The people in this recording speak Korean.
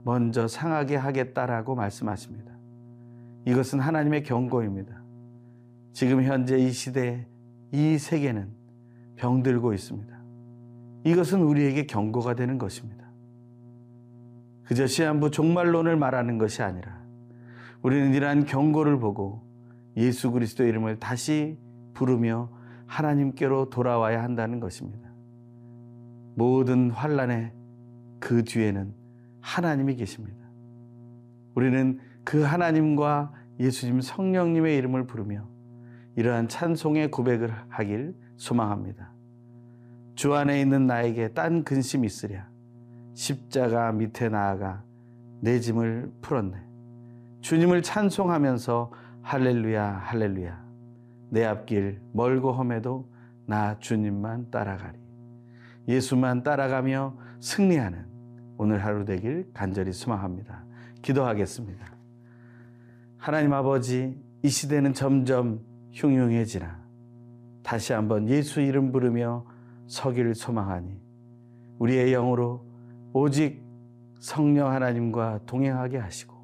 먼저 상하게 하겠다라고 말씀하십니다. 이것은 하나님의 경고입니다. 지금 현재 이 시대, 이 세계는 병들고 있습니다. 이것은 우리에게 경고가 되는 것입니다. 그저 시안부 종말론을 말하는 것이 아니라 우리는 이러한 경고를 보고 예수 그리스도의 이름을 다시 부르며 하나님께로 돌아와야 한다는 것입니다. 모든 환란에 그 뒤에는 하나님이 계십니다. 우리는 그 하나님과 예수님 성령님의 이름을 부르며 이러한 찬송의 고백을 하길 소망합니다. 주 안에 있는 나에게 딴 근심 이 있으랴 십자가 밑에 나아가 내 짐을 풀었네. 주님을 찬송하면서 할렐루야 할렐루야. 내 앞길 멀고 험해도 나 주님만 따라가리. 예수만 따라가며 승리하는 오늘 하루 되길 간절히 소망합니다. 기도하겠습니다. 하나님 아버지 이 시대는 점점 흉흉해지나 다시 한번 예수 이름 부르며 서길 소망하니 우리의 영으로 오직 성령 하나님과 동행하게 하시고,